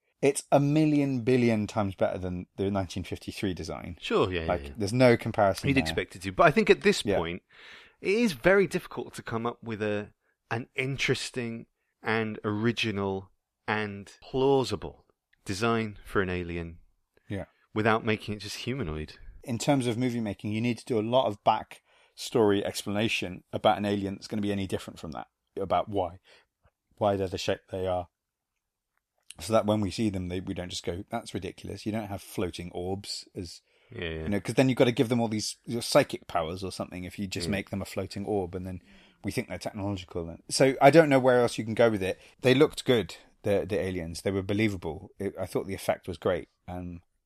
It's a million billion times better than the 1953 design. Sure, yeah. Like, yeah, yeah. There's no comparison. He'd expect it to, but I think at this yeah. point. It is very difficult to come up with a an interesting and original and plausible design for an alien, yeah. Without making it just humanoid. In terms of movie making, you need to do a lot of back story explanation about an alien that's going to be any different from that. About why why they're the shape they are. So that when we see them, they, we don't just go, "That's ridiculous." You don't have floating orbs as yeah, because yeah. You know, then you've got to give them all these your psychic powers or something. If you just yeah. make them a floating orb, and then we think they're technological. So I don't know where else you can go with it. They looked good, the the aliens. They were believable. It, I thought the effect was great. And